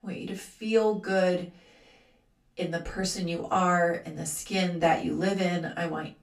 want you to feel good in the person you are, in the skin that you live in. I want